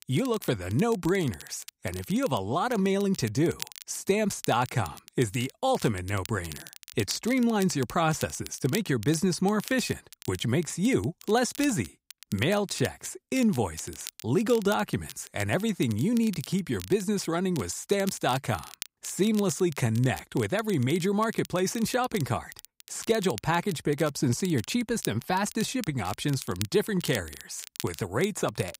you look for the no brainers and if you have a lot of mailing to do stamps.com is the ultimate no brainer it streamlines your processes to make your business more efficient which makes you less busy Mail checks, invoices, legal documents, and everything you need to keep your business running with Stamps.com. Seamlessly connect with every major marketplace and shopping cart. Schedule package pickups and see your cheapest and fastest shipping options from different carriers. With rates up to